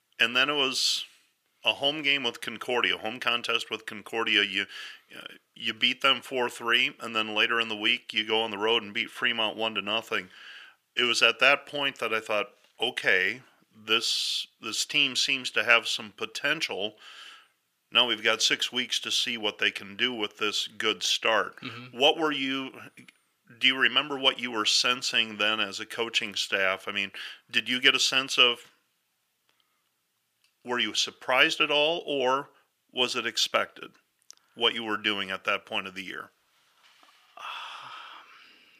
and then it was a home game with Concordia, home contest with Concordia. You you beat them 4-3 and then later in the week you go on the road and beat Fremont 1-0. It was at that point that I thought, "Okay, this this team seems to have some potential. Now we've got 6 weeks to see what they can do with this good start." Mm-hmm. What were you do you remember what you were sensing then as a coaching staff? I mean, did you get a sense of were you surprised at all, or was it expected what you were doing at that point of the year? Uh,